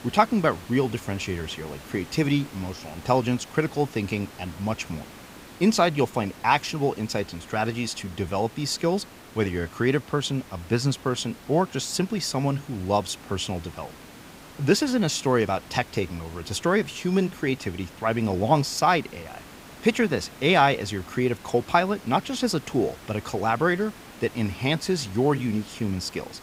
We're talking about real differentiators here like creativity, emotional intelligence, critical thinking, and much more. Inside, you'll find actionable insights and strategies to develop these skills, whether you're a creative person, a business person, or just simply someone who loves personal development. This isn't a story about tech taking over. It's a story of human creativity thriving alongside AI. Picture this AI as your creative co pilot, not just as a tool, but a collaborator that enhances your unique human skills.